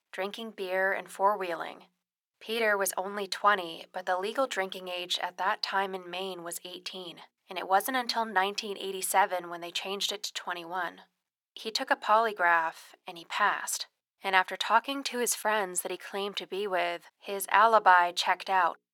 drinking beer and four wheeling. Peter was only 20, but the legal drinking age at that time in Maine was 18, and it wasn't until 1987 when they changed it to 21. He took a polygraph and he passed, and after talking to his friends that he claimed to be with, his alibi checked out